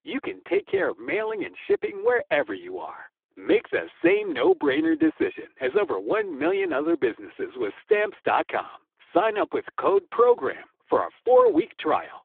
You can take care of mailing and shipping wherever you are. Make the same no brainer decision as over 1 million other businesses with Stamps.com. Sign up with Code Program for a four week trial